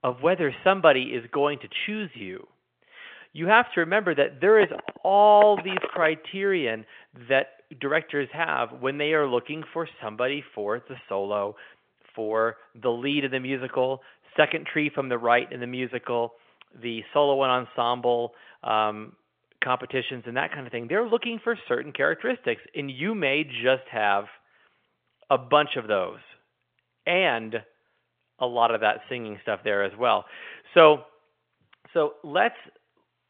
Of whether somebody is going to choose you, you have to remember that there is all these criterion that directors have when they are looking for somebody for the solo, for the lead of the musical, second tree from the right in the musical, the solo and ensemble um, competitions, and that kind of thing. They're looking for certain characteristics. And you may just have a bunch of those. And a lot of that singing stuff there as well so so let's